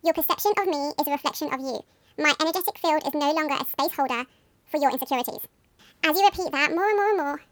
your perception of me is a reflection of you. My energetic field is no longer a space holder for your insecurities. As you repeat that more and more and more,